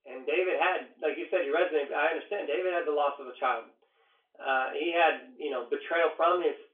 and david had like you said you resonated i understand david had the loss of a child uh he had you know betrayal from his